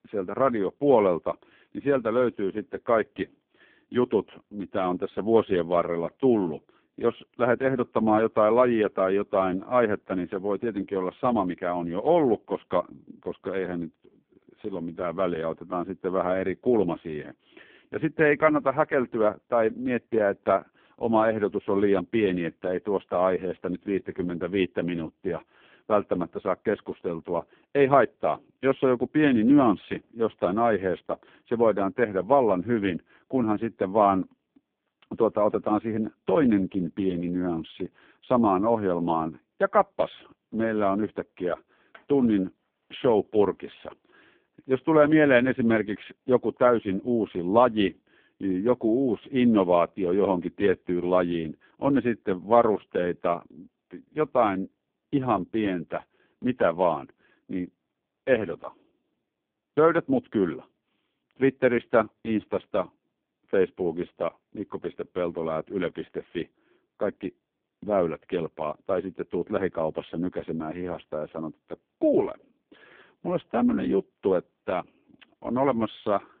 sieltä radiopuolelta, niin sieltä löytyy sitten kaikki jutut, mitä on tässä vuosien varrella tullut. Jos lähdet ehdottamaan jotain lajia tai jotain aihetta, niin se voi tietenkin olla sama, mikä on jo ollut, koska, koska eihän nyt. Silloin mitään väliä, otetaan sitten vähän eri kulma siihen. Ja sitten ei kannata häkeltyä tai miettiä, että oma ehdotus on liian pieni, että ei tuosta aiheesta nyt 55 minuuttia välttämättä saa keskusteltua. Ei haittaa. Jos on joku pieni nyanssi jostain aiheesta, se voidaan tehdä vallan hyvin, kunhan sitten vaan tuota, otetaan siihen toinenkin pieni nyanssi samaan ohjelmaan. Ja kappas, meillä on yhtäkkiä tunnin show purkissa. Jos tulee mieleen esimerkiksi joku täysin uusi laji, joku uusi innovaatio johonkin tiettyyn lajiin, on ne sitten varusteita, jotain ihan pientä, mitä vaan, niin ehdota. Löydät mut kyllä. Twitteristä, Instasta, Facebookista, mikko.peltolaat, yle.fi, kaikki väylät kelpaa. Tai sitten tuut lähikaupassa nykäsemään hihasta ja sanot, että kuule, mulla olisi tämmöinen juttu, että on olemassa